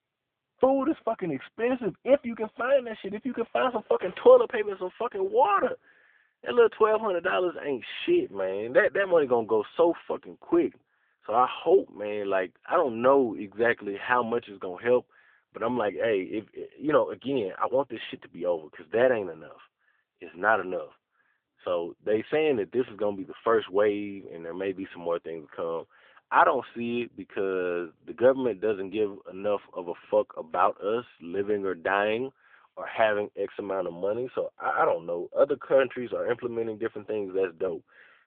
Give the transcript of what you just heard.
Food is fucking expensive if you can find that shit. If you can find some fucking toilet paper and some fucking water. That little 1200 dollars ain't shit, man. That that money gonna go so fucking quick. So I hope, man. Like, I don't know exactly how much it's gonna help. But I'm like, hey, if you know, again, I want this shit to be over because that ain't enough. It's not enough. So they saying that this is gonna be the first wave, and there may be some more things to come. I don't see it because the government doesn't give enough of a fuck about us living or dying, or having x amount of money. So I, I don't know. Other countries are implementing different things. That's dope.